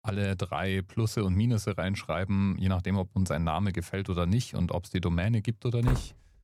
alle drei Plusse und Minusse reinschreiben, je nachdem, ob uns ein Name gefällt oder nicht und ob es die Domäne gibt oder nicht.